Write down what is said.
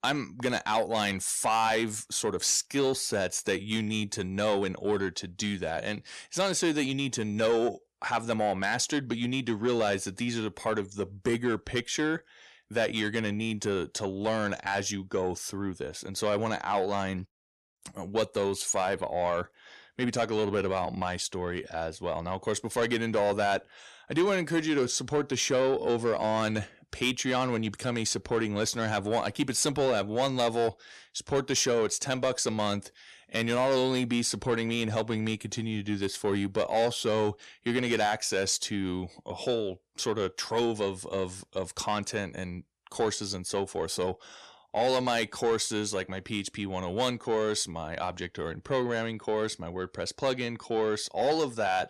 I'm I'm gonna outline five sort of skill sets that you need to know in order to do that. And it's not necessarily that you need to know have them all mastered, but you need to realize that these are the part of the bigger picture that you're gonna need to to learn as you go through this. And so I want to outline what those five are. Maybe talk a little bit about my story as well. Now, of course, before I get into all that, I do want to encourage you to support the show over on Patreon. When you become a supporting listener, have one. I keep it simple. I Have one level support the show. It's ten bucks a month, and you'll not only be supporting me and helping me continue to do this for you, but also you're going to get access to a whole sort of trove of of of content and courses and so forth. So. All of my courses, like my PHP 101 course, my object-oriented programming course, my WordPress plugin course, all of that